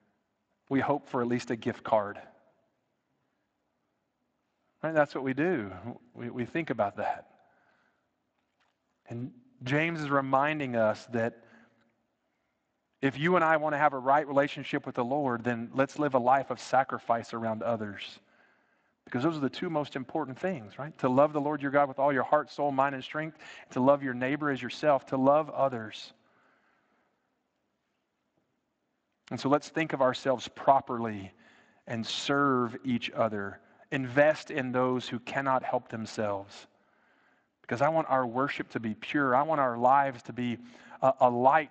we hope for at least a gift card right that's what we do we, we think about that and james is reminding us that if you and I want to have a right relationship with the Lord, then let's live a life of sacrifice around others. Because those are the two most important things, right? To love the Lord your God with all your heart, soul, mind, and strength, to love your neighbor as yourself, to love others. And so let's think of ourselves properly and serve each other, invest in those who cannot help themselves. Because I want our worship to be pure. I want our lives to be a, a